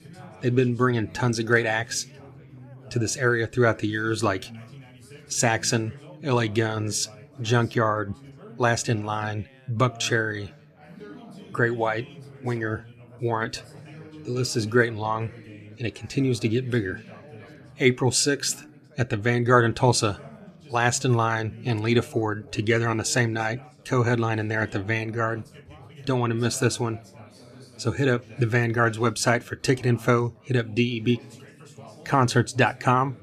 They've been bringing tons of great acts to this area throughout the years, like Saxon, LA Guns, Junkyard, Last in Line, Buck Cherry, Great White, Winger, Warrant. The list is great and long, and it continues to get bigger. April 6th at the Vanguard in Tulsa, Last in Line and Lita Ford together on the same night. Co headline in there at the Vanguard. Don't want to miss this one. So hit up the Vanguard's website for ticket info. Hit up debconcerts.com